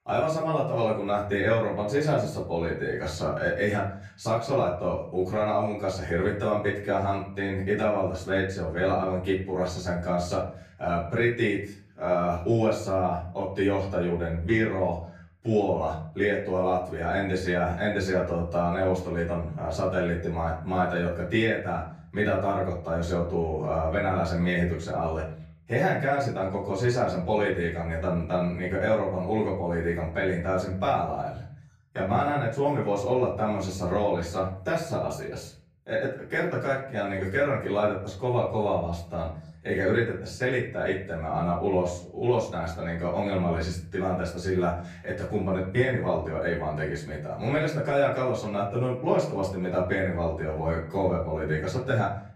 Aivan samalla tavalla kuin nähtiin Euroopan sisäisessä politiikassa. Eihän Saksa laittoi Ukraina avun kanssa hirvittävän pitkään hanttiin. Itävalta, Sveitsi on vielä aivan kippurassa sen kanssa. Britit, USA otti johtajuuden, Viro. Puola, Liettua-Latvia, entisiä, entisiä tuota, Neuvostoliiton satelliittimaita, jotka tietää, mitä tarkoittaa, jos joutuu venäläisen miehityksen alle. Hehän käänsi koko sisäisen politiikan ja tämän, tämän niin Euroopan ulkopolitiikan pelin täysin päälaille. Ja mä näen, että Suomi voisi olla tämmöisessä roolissa tässä asiassa. Et kerta kaikkiaan niin kerrankin laitettaisiin kovaa kovaa vastaan, eikä yritettä selittää itsemme aina ulos, ulos näistä niin ongelmallisista tilanteista sillä, että kumpa nyt pieni valtio ei vaan tekisi mitään. Mun mielestä Kaja Kallas on näyttänyt loistavasti, mitä pieni valtio voi KV-politiikassa tehdä,